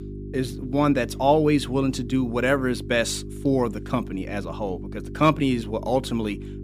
is one that's always willing to do whatever is best for the company as a whole because the company is what ultimately